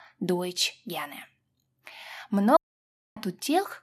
Deutsch Gerne. Много тут тех,